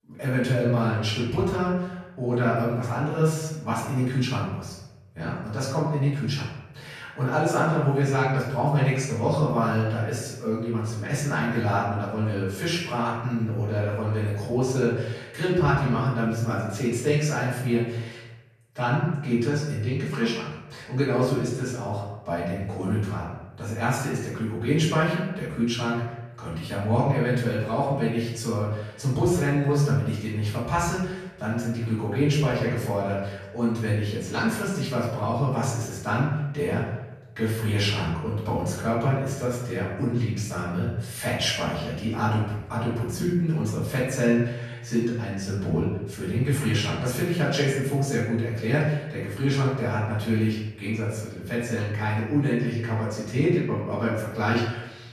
eventuell mal ein Stück Butter oder irgendwas anderes, was in den Kühlschrank muss. Ja, und das kommt in den Kühlschrank. Und alles andere, wo wir sagen, das brauchen wir nächste Woche, weil da ist irgendjemand zum Essen eingeladen und da wollen wir Fisch braten oder da wollen wir eine große Grillparty machen, da müssen wir also zehn Steaks einfrieren. Dann geht das in den Gefrierschrank. Und genauso ist es auch bei den Kohlenhydraten. Das erste ist der Glykogenspeicher. Der Kühlschrank könnte ich ja morgen eventuell brauchen, wenn ich zur, zum Bus rennen muss, damit ich den nicht verpasse. Dann sind die Glykogenspeicher gefordert. Und wenn ich jetzt langfristig was brauche, was ist es dann? Der Gefrierschrank. Und bei uns Körpern ist das der unliebsame Fettspeicher. Die Adipozyten, unsere Fettzellen, sind ein Symbol für den Gefrierschrank. Das finde ich, hat Jason Funk sehr gut erklärt. Der Gefrierschrank, der hat natürlich im Gegensatz zu den Fettzellen keine unendliche Kapazität, aber im Vergleich